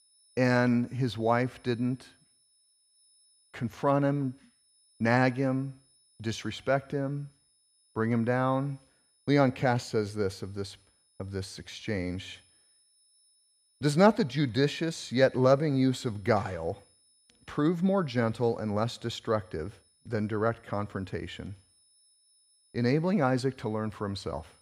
and his wife didn't. Confront him, nag him, disrespect him, bring him down. Leon Cass says this of, this of this exchange Does not the judicious yet loving use of guile prove more gentle and less destructive than direct confrontation, enabling Isaac to learn for himself,